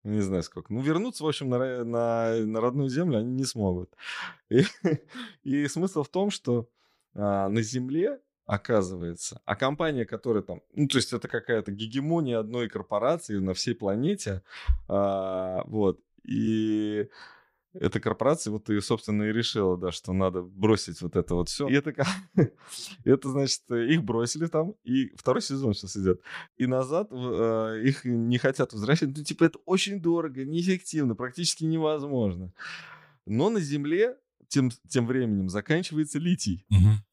не знаю сколько. Ну, вернуться, в общем, на родную Землю они не смогут. И, и смысл в том, что на Земле, оказывается. А компания, которая там, ну, то есть это какая-то гегемония одной корпорации на всей планете, вот, и эта корпорация вот и, собственно, и решила, да, что надо бросить вот это вот все. И это значит, их бросили там, и второй сезон сейчас идет. И назад их не хотят возвращать. Ну, типа, это очень дорого, неэффективно, практически невозможно. Но на Земле тем, тем временем заканчивается литий.